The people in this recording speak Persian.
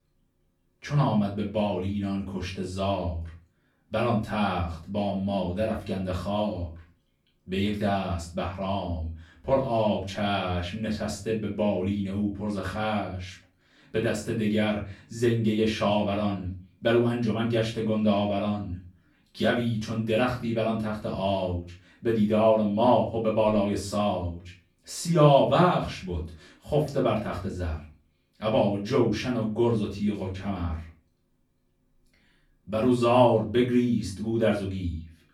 چون آمد به بالینان کشت زار بران تخت با مادر افکند خار به یک دست بهرام پر آب چشم نشسته به بالین او پرز خشم به دست دگر زنگه شاوران بر او انجمن گشت گنداوران آوران گوی چون درختی بر آن تخت آج به دیدار ماه و به بالای ساج سیاوخش بود خفته بر تخت زر ابا جوشن و گرز و تیغ و کمر بر او زار بگریست گودرز و گی.